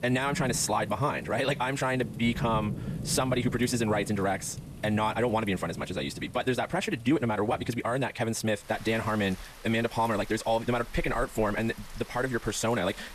and now I'm trying to slide behind, right? Like I'm trying to become somebody who produces and writes and directs, and not I don't want to be in front as much as I used to be. But there's that pressure to do it no matter what, because we are in that Kevin Smith, that Dan Harmon. Amanda Palmer, like there's all, no matter pick an art form and the, the part of your persona, like